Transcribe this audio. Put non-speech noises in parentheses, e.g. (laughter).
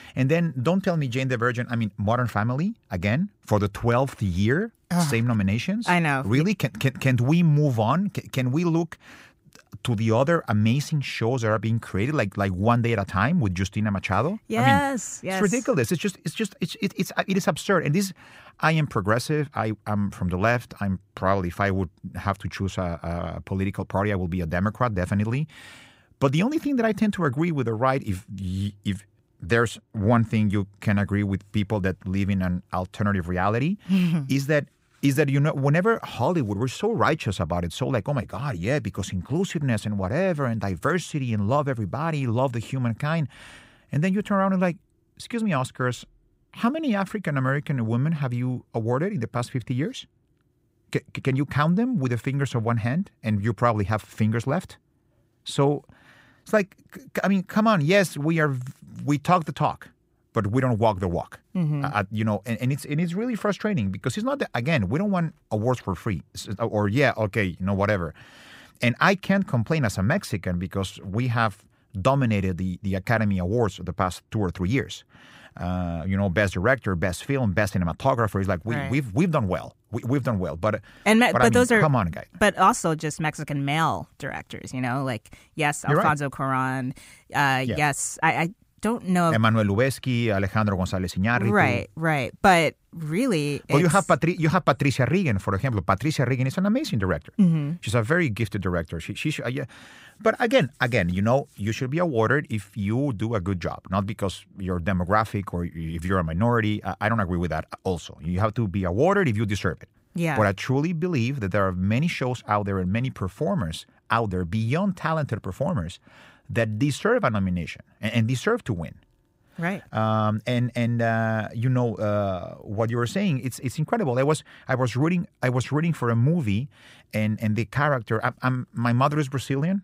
And then don't tell me Jane the Virgin. I mean, Modern Family again for the twelfth year, uh, same nominations. I know. Really? Can can can we move on? Can we look? To the other amazing shows that are being created, like like one day at a time with Justina Machado. Yes, I mean, yes. It's ridiculous. It's just it's just it's it's it is absurd. And this, I am progressive. I am from the left. I'm probably if I would have to choose a, a political party, I will be a Democrat definitely. But the only thing that I tend to agree with the right, if if there's one thing you can agree with people that live in an alternative reality, (laughs) is that. Is that, you know, whenever Hollywood, we so righteous about it, so like, oh, my God, yeah, because inclusiveness and whatever and diversity and love everybody, love the humankind. And then you turn around and like, excuse me, Oscars, how many African-American women have you awarded in the past 50 years? C- can you count them with the fingers of one hand? And you probably have fingers left. So it's like, I mean, come on. Yes, we are. We talk the talk but we don't walk the walk mm-hmm. uh, you know and, and it's and it's really frustrating because it's not that again we don't want awards for free or, or yeah okay you know whatever and i can't complain as a mexican because we have dominated the the academy awards for the past two or three years uh you know best director best film best cinematographer It's like we, right. we've we've done well we, we've done well but and me- but, but those mean, are come on, but also just mexican male directors you know like yes alfonso right. Cuaron. uh yeah. yes i, I don't know emmanuel of... Lubeski, alejandro gonzalez inarritu right too. right but really but it's... You, have Patri- you have patricia regan for example patricia regan is an amazing director mm-hmm. she's a very gifted director she, she, uh, yeah. but again again you know you should be awarded if you do a good job not because you're demographic or if you're a minority i don't agree with that also you have to be awarded if you deserve it yeah. but i truly believe that there are many shows out there and many performers out there, beyond talented performers, that deserve a nomination and deserve to win. Right. Um, and and uh, you know uh, what you were saying, it's it's incredible. I was I was rooting I was rooting for a movie, and and the character. I'm, I'm my mother is Brazilian,